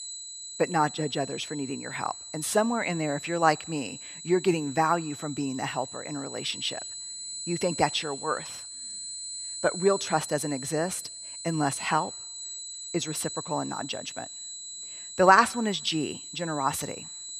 but not judge others for needing your help. And somewhere in there if you're like me, you're getting value from being the helper in a relationship. You think that's your worth. But real trust doesn't exist unless help is reciprocal and non-judgment. The last one is G, generosity.